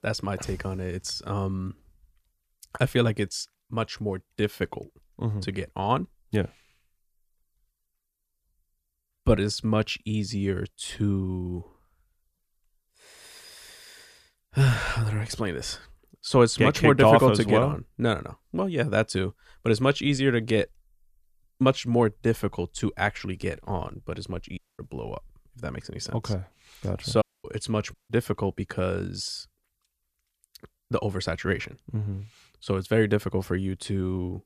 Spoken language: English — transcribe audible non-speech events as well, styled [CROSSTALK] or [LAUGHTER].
my take on it it's um I feel like it's much more difficult mm-hmm. to get on yeah, but it's much easier to how' [SIGHS] I explain this so it's get much get more difficult as to as well? get on no no no well yeah that too but it's much easier to get much more difficult to actually get on but it's much easier to blow up if that makes any sense okay gotcha. so it's much difficult because the oversaturation mm-hmm. so it's very difficult for you to